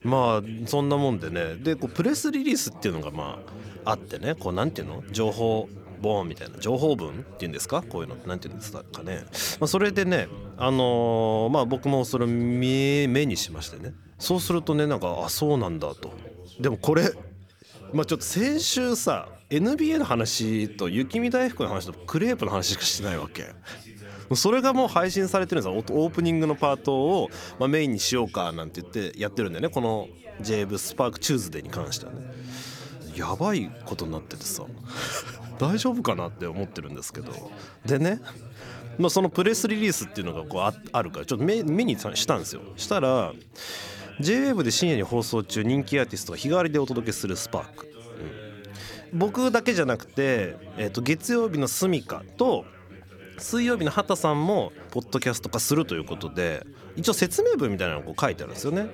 まあそんなもんでねでこうプレスリリースっていうのが、まあ、あってねこう何ていうの情報ボーンみたいな情報文っまあそれでねあのー、まあ僕もそれを目にしましてねそうするとねなんかあそうなんだとでもこれまあちょっと先週さ NBA の話と雪見大福の話とクレープの話しかしてないわけそれがもう配信されてるんですよオープニングのパートをまあメインにしようかなんて言ってやってるんだよねこの「ジェイブ・スパーク・チューズデー」に関してはね。やばいことになっててさ 大丈夫かなって思ってるんですけどでね、まあ、そのプレスリリースっていうのがこうあ,あるからちょっと目,目にした,したんですよしたら j w a で深夜に放送中人気アーティストが日替わりでお届けするスパーク、うん、僕だけじゃなくて、えー、と月曜日のスミと水曜日の畑さんもポッドキャスト化するということで一応説明文みたいなの書いてあるんですよね